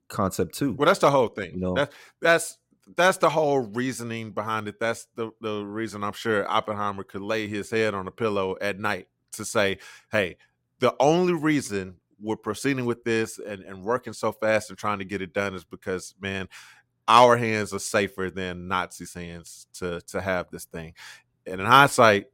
concept too. Well, that's the whole thing. You no, know? that, that's that's the whole reasoning behind it. That's the, the reason I'm sure Oppenheimer could lay his head on a pillow at night to say, "Hey, the only reason we're proceeding with this and and working so fast and trying to get it done is because, man." our hands are safer than nazi's hands to to have this thing and in hindsight